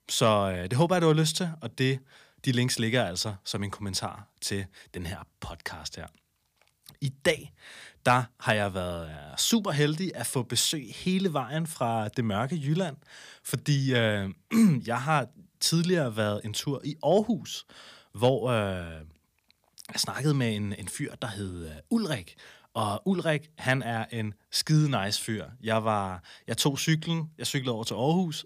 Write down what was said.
Så øh, det håber jeg, at du har lyst til, og det, de links ligger altså som en kommentar til den her podcast her. I dag, der har jeg været super heldig at få besøg hele vejen fra det mørke Jylland. Fordi øh, jeg har tidligere været en tur i Aarhus, hvor øh, jeg snakkede med en, en fyr, der hed øh, Ulrik. Og Ulrik, han er en skide nice fyr. Jeg, var, jeg tog cyklen, jeg cyklede over til Aarhus,